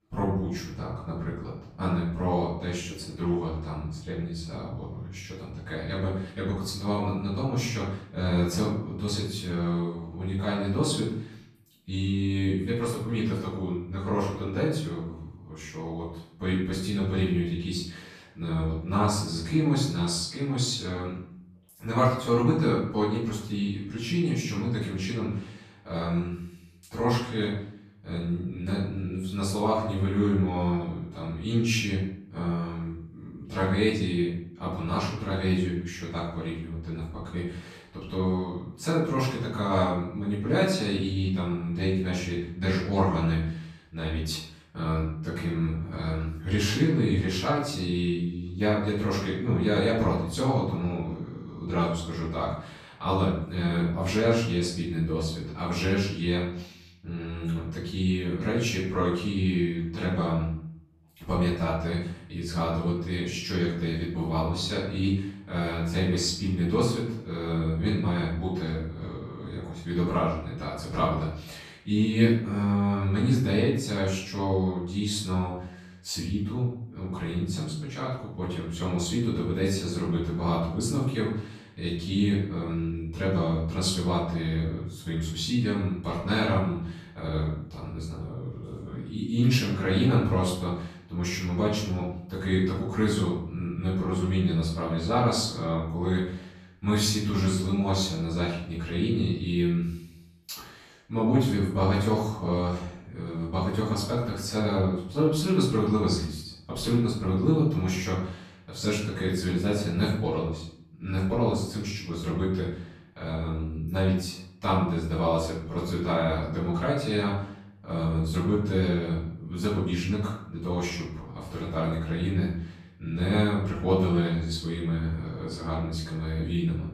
про бучу, так, наприклад, а не про те, що це друга там, серебніця або що там таке. Я би, я би концентрував на, на тому, що е, це досить е, унікальний досвід. І я просто помітив таку нехорошу тенденцію, що от постійно порівнюють якісь от нас з кимось, нас з кимось. Не варто цього робити по одній простій причині, що ми таким чином трошки на словах нівелюємо там, інші. Трагедії, або нашу трагедію, якщо так порівнювати, навпаки. Тобто це трошки така маніпуляція, і там деякі наші держоргани навіть таким грішили і грішать. І я, я трошки ну, я, я проти цього, тому одразу скажу так. Але а вже ж є спільний досвід, а вже ж є такі речі, про які треба. Пам'ятати і згадувати, що як де відбувалося, і е, цей весь спільний досвід, е, він має бути е, якось відображений, да, це правда. І е, мені здається, що дійсно світу. Українцям спочатку, потім всьому світу доведеться зробити багато висновків, які е, треба транслювати своїм сусідям, партнерам, е, там, не знаю, е, іншим країнам просто. Тому що ми бачимо таки, таку кризу непорозуміння насправді зараз, е, коли ми всі дуже злимося на західній країні і, мабуть, в багатьох. Е, в багатьох аспектах це абсолютно справедлива злість. Абсолютно справедлива, тому що все ж таки цивілізація не впоралась. Не впоралась з цим, щоб зробити, навіть там, де здавалося процвітає демократія, зробити запобіжник для того, щоб авторитарні країни не приходили зі своїми загарбницькими війнами.